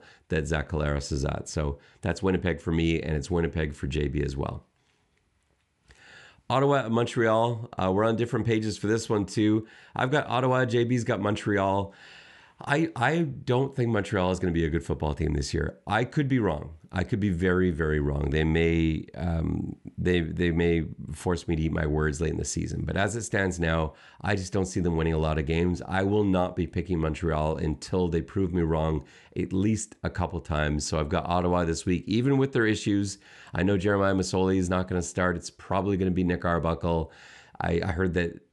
that Zach Kalaris is at. So that's Winnipeg for me, and it's Winnipeg for JB as well. Ottawa and Montreal. Uh, we're on different pages for this one, too. I've got Ottawa, JB's got Montreal. I, I don't think Montreal is going to be a good football team this year. I could be wrong. I could be very very wrong. They may um, they they may force me to eat my words late in the season. But as it stands now, I just don't see them winning a lot of games. I will not be picking Montreal until they prove me wrong at least a couple times. So I've got Ottawa this week, even with their issues. I know Jeremiah Masoli is not going to start. It's probably going to be Nick Arbuckle. I, I heard that